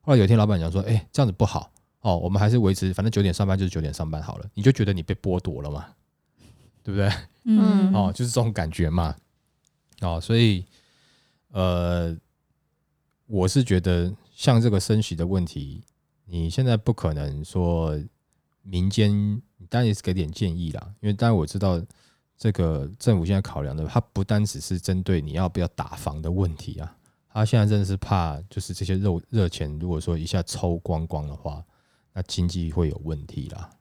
后来有一天老板讲说：“哎、欸，这样子不好哦，我们还是维持，反正九点上班就是九点上班好了。”你就觉得你被剥夺了嘛？对不对？嗯。哦，就是这种感觉嘛。哦，所以，呃，我是觉得像这个升息的问题，你现在不可能说民间，当然也是给点建议啦，因为当然我知道。这个政府现在考量的，它不单只是针对你要不要打房的问题啊，他现在真的是怕，就是这些热热钱，如果说一下抽光光的话，那经济会有问题啦